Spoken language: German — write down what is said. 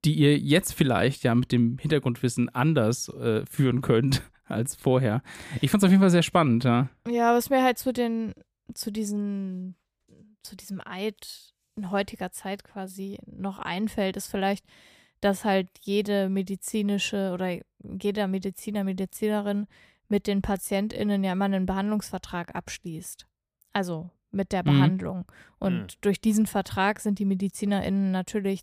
die ihr jetzt vielleicht ja mit dem Hintergrundwissen anders äh, führen könnt als vorher. Ich fand es auf jeden Fall sehr spannend. Ja. ja, was mir halt zu den, zu diesen, zu diesem Eid in heutiger Zeit quasi noch einfällt, ist vielleicht, dass halt jede medizinische oder jeder Mediziner, Medizinerin mit den PatientInnen ja immer einen Behandlungsvertrag abschließt. Also mit der Behandlung. Mhm. Und mhm. durch diesen Vertrag sind die MedizinerInnen